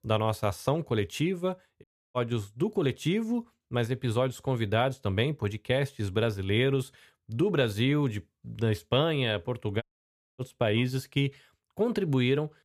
Da nossa ação coletiva... Episódios do coletivo... Mas episódios convidados também... Podcasts brasileiros... Do Brasil, de, da Espanha, Portugal, outros países que contribuíram